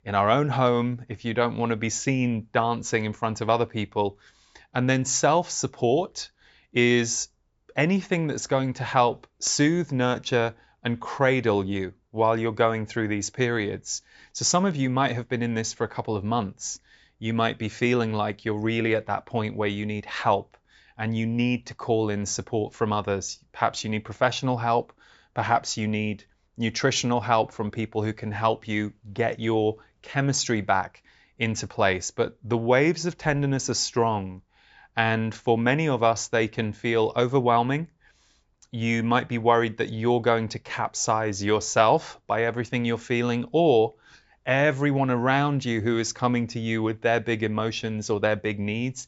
in our own home if you don't want to be seen dancing in front of other people. And then self support is anything that's going to help soothe, nurture, and cradle you. While you're going through these periods, so some of you might have been in this for a couple of months. You might be feeling like you're really at that point where you need help and you need to call in support from others. Perhaps you need professional help, perhaps you need nutritional help from people who can help you get your chemistry back into place. But the waves of tenderness are strong, and for many of us, they can feel overwhelming you might be worried that you're going to capsize yourself by everything you're feeling or everyone around you who is coming to you with their big emotions or their big needs